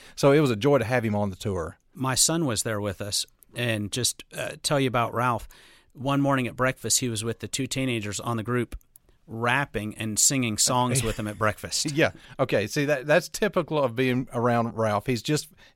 So it was a joy to have him on the tour. My son was there with us and just uh, tell you about Ralph. One morning at breakfast, he was with the two teenagers on the group, rapping and singing songs with them at breakfast. yeah. Okay. See that that's typical of being around Ralph. He's just